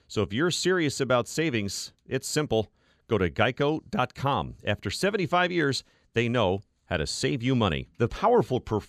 So, if you're serious about savings, it's simple. Go to Geico.com. After seventy-five years, they know. How to save you money the powerful